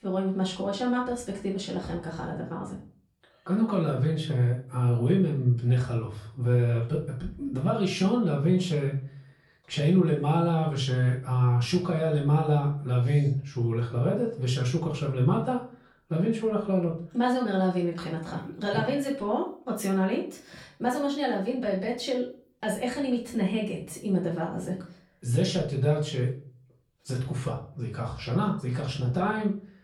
ורואים את מה שקורה שם, מה הפרספקטיבה שלכם ככה לדבר הזה? קודם כל להבין שהאירועים הם בני חלוף. ודבר ראשון להבין ש... כשהיינו למעלה ושהשוק היה למעלה, להבין שהוא הולך לרדת, ושהשוק עכשיו למטה, להבין שהוא הולך לעלות. מה זה אומר להבין מבחינתך? להבין זה פה, רציונלית. מה זה אומר שנייה להבין בהיבט של, אז איך אני מתנהגת עם הדבר הזה? זה שאת יודעת שזה תקופה, זה ייקח שנה, זה ייקח שנתיים,